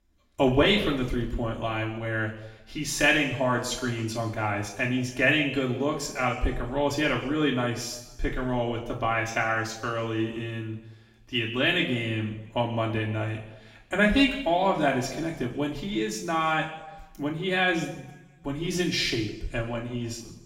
away from the three point line where he's setting hard screens on guys and he's getting good looks out of pick and rolls. He had a really nice pick and roll with Tobias Harris early in the Atlanta game on Monday night. And I think all of that is connected. When he is not, when he has when he's in shape and when he's